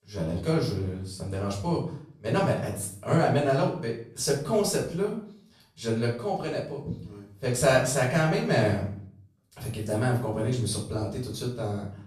j'ai l'alcool, je, ça me dérange pas. Mais non, mais un amène à l'autre. Mais ce concept-là, je ne le comprenais pas. Ouais. Fait que ça, ça a quand même. Euh, fait évidemment, vous comprenez que je me suis replanté tout de suite en,